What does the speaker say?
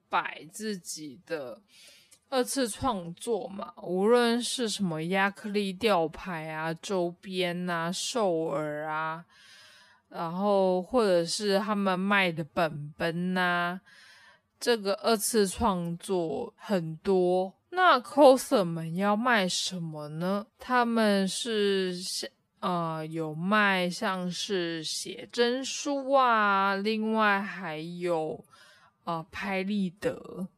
摆自己的二次创作嘛，无论是什么亚克力吊牌啊、周边啊、售饵啊，然后或者是他们卖的本本呐、啊。这个二次创作很多，那 coser 们要卖什么呢？他们是呃有卖像是写真书啊，另外还有啊、呃、拍立得